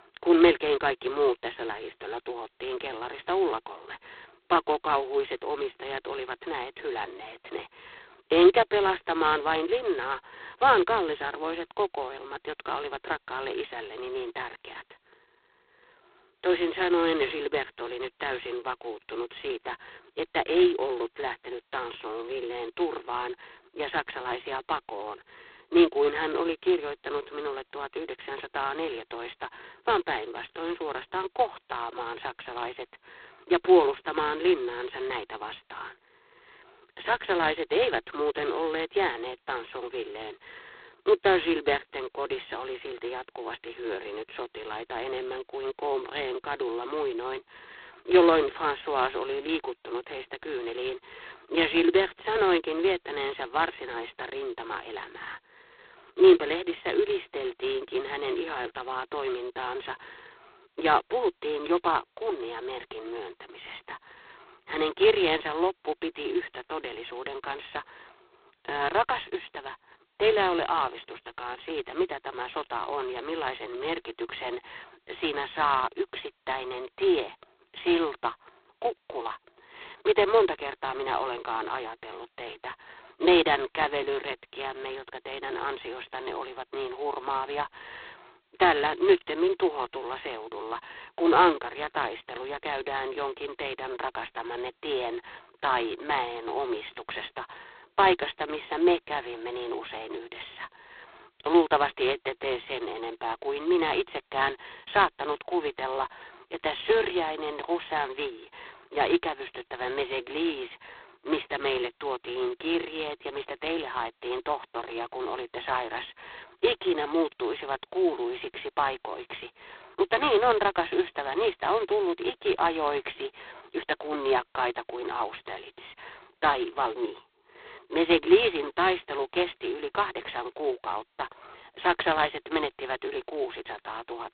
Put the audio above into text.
kun melkein kaikki muut tässä lähistöllä tuhottiin kellarista ullakolle. Pakokauhuiset omistajat olivat näet hylänneet ne. Enkä pelastamaan vain linnaa, vaan kallisarvoiset kokoelmat, jotka olivat rakkaalle isälleni niin tärkeät. Toisin sanoen Silberto oli nyt täysin vakuuttunut siitä, että ei ollut lähtenyt Villeen turvaan ja saksalaisia pakoon, niin kuin hän oli kirjoittanut minulle 1914 vaan päinvastoin suorastaan kohtaamaan saksalaiset ja puolustamaan linnaansa näitä vastaan. Saksalaiset eivät muuten olleet jääneet Villeen, mutta Gilberten kodissa oli silti jatkuvasti hyörynyt sotilaita enemmän kuin Combreen kadulla muinoin, jolloin François oli liikuttunut heistä kyyneliin, ja Gilbert sanoinkin viettäneensä varsinaista rintamaelämää. Niinpä lehdissä ylisteltiinkin hänen ihailtavaa toimintaansa, ja puhuttiin jopa kunniamerkin myöntämisestä. Hänen kirjeensä loppu piti yhtä todellisuuden kanssa. Ää, rakas ystävä, Teillä ei ole aavistustakaan siitä, mitä tämä sota on ja millaisen merkityksen siinä saa yksittäinen tie, silta, kukkula. Miten monta kertaa minä olenkaan ajatellut teitä, meidän kävelyretkiämme, jotka teidän ansiostanne olivat niin hurmaavia, tällä nyttemin tuhotulla seudulla, kun ankaria taisteluja käydään jonkin teidän rakastamanne tien tai mäen omistuksesta. Paikasta, missä me kävimme niin usein yhdessä. Luultavasti ette tee sen enempää kuin minä itsekään saattanut kuvitella, että syrjäinen Rosanvi ja ikävystyttävä mesegliis, mistä meille tuotiin kirjeet ja mistä teille haettiin tohtoria, kun olitte sairas, ikinä muuttuisivat kuuluisiksi paikoiksi. Mutta niin on, rakas ystävä, niistä on tullut ikiajoiksi yhtä kunniakkaita kuin Austelits tai Valmii. Mesegliisin taistelu kesti yli kahdeksan kuukautta. Saksalaiset menettivät yli 600